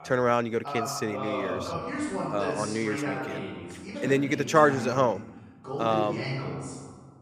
turn around and you go to kansas city new year's uh, on new year's weekend and then you get the chargers at home um,